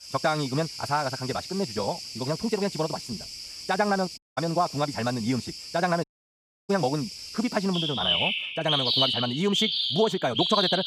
적당히 익으면 아삭아삭한 게 맛이 끝내주죠. 이거 그냥 통째로 그냥 집어넣어도 맛있습니다. 짜장라면과 라면 궁합이 잘 맞는 이 음식. 짜장라면 그냥 먹은 흡입하시는 분들도 많아요. 짜장라면과 궁합이 잘 맞는 이 음식. 무엇일까요? 녹초가 됐다를,